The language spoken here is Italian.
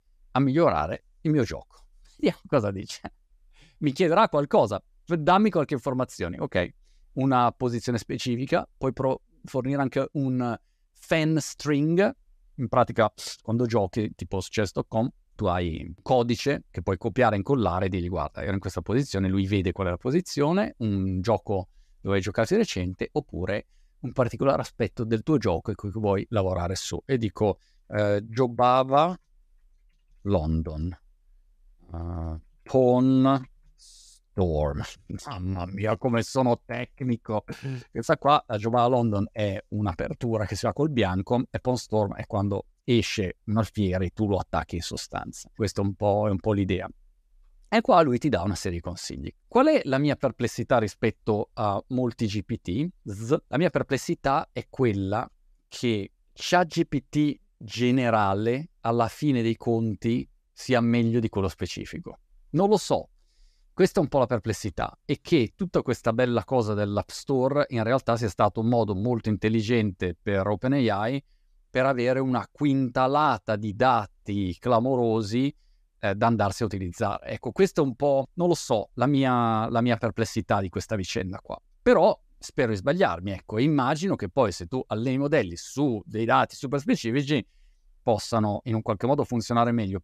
a migliorare il mio gioco. Vediamo yeah, cosa dice. Mi chiederà qualcosa, cioè, dammi qualche informazione, ok, una posizione specifica. Puoi pro- fornire anche un fan string. In pratica, pss, quando giochi, tipo success.com tu hai codice che puoi copiare e incollare e digli, guarda ero in questa posizione lui vede qual è la posizione un gioco dove giocarsi recente oppure un particolare aspetto del tuo gioco e cui vuoi lavorare su e dico eh, jobava London uh, pon storm mamma mia come sono tecnico questa qua la jobava London è un'apertura che si fa col bianco e pon storm è quando Esce un e tu lo attacchi in sostanza. Questa è, è un po' l'idea. E qua lui ti dà una serie di consigli. Qual è la mia perplessità rispetto a molti GPT? La mia perplessità è quella che ChatGPT generale alla fine dei conti sia meglio di quello specifico. Non lo so, questa è un po' la perplessità e che tutta questa bella cosa dell'App Store in realtà sia stato un modo molto intelligente per OpenAI per avere una quintalata di dati clamorosi eh, da andarsi a utilizzare ecco questo è un po' non lo so la mia, la mia perplessità di questa vicenda qua però spero di sbagliarmi ecco immagino che poi se tu alleni i modelli su dei dati super specifici possano in un qualche modo funzionare meglio